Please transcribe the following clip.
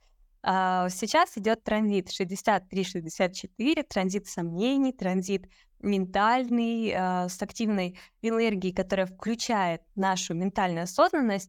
А, сейчас идет транзит 63-64, транзит сомнений, транзит ментальный, а, с активной энергией, которая включает нашу ментальную